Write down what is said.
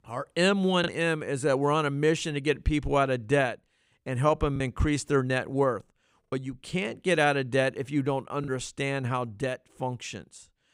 our m1m is that we're on a mission to get people out of debt and help them increase their net worth well you can't get out of debt if you don't understand how debt functions